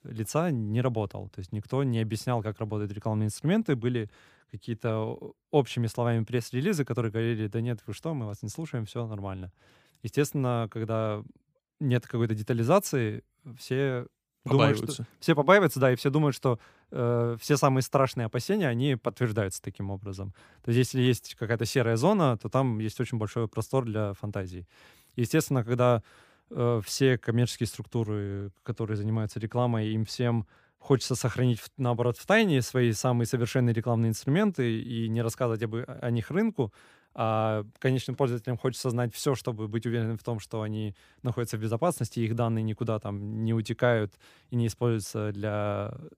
лица не работал. То есть никто не объяснял, как работают рекламные инструменты. Были какие-то общими словами пресс-релизы, которые говорили, да нет, вы что, мы вас не слушаем, все нормально. Естественно, когда нет какой-то детализации, все побаиваются, думают, что... все побаиваются да, и все думают, что э, все самые страшные опасения, они подтверждаются таким образом. То есть если есть какая-то серая зона, то там есть очень большой простор для фантазии. Естественно, когда все коммерческие структуры, которые занимаются рекламой, им всем хочется сохранить, наоборот, в тайне свои самые совершенные рекламные инструменты и не рассказывать об, о, о них рынку. А конечным пользователям хочется знать все, чтобы быть уверенным в том, что они находятся в безопасности, их данные никуда там не утекают и не используются для